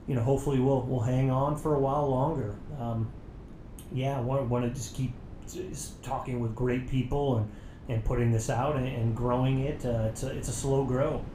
you know, hopefully we'll, we'll hang on for a while longer. Um, yeah, I want, want to just keep talking with great people and, and putting this out and growing it. Uh, it's a, it's a slow grow,